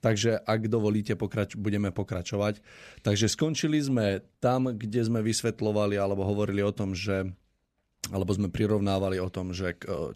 Takže ak dovolíte, pokrač- budeme pokračovať. Takže skončili sme tam, kde sme vysvetlovali alebo hovorili o tom, že alebo sme prirovnávali o tom, že